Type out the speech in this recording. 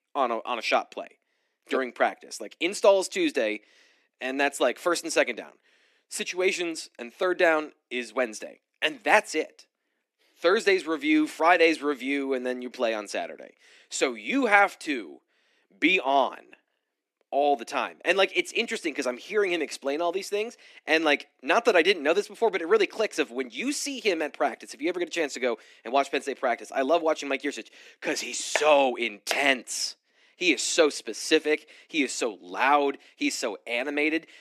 on a, on a shot play during yep. practice like installs tuesday and that's like first and second down situations and third down is wednesday and that's it thursday's review friday's review and then you play on saturday so you have to be on all the time, and like it's interesting because I'm hearing him explain all these things, and like not that I didn't know this before, but it really clicks. Of when you see him at practice, if you ever get a chance to go and watch Penn State practice, I love watching Mike Yersich because he's so intense. He is so specific. He is so loud. He's so animated.